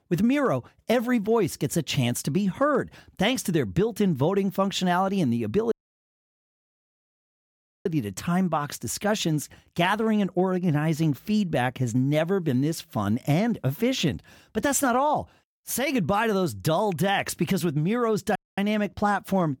With Miro, every voice gets a chance to be heard. Thanks to their built in voting functionality and the ability to time box discussions, gathering and organizing feedback has never been this fun and efficient. But that's not all. Say goodbye to those dull decks because with Miro's dynamic platform,